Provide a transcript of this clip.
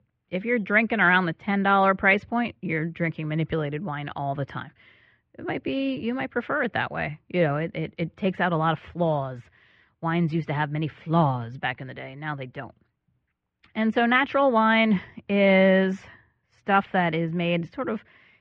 if you're drinking around the $10 price point you're drinking manipulated wine all the time it might be you might prefer it that way you know it, it, it takes out a lot of flaws wines used to have many flaws back in the day now they don't and so natural wine is stuff that is made sort of